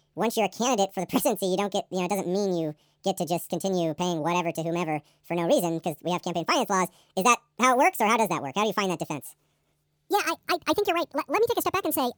once you're a candidate for the presidency you don't get you know it doesn't mean you get to just continue paying whatever to whomever for no reason because we have campaign finance laws is that how it works or how does that work how do you find that defense yeah i i, I think you're right let, let me take a step back and say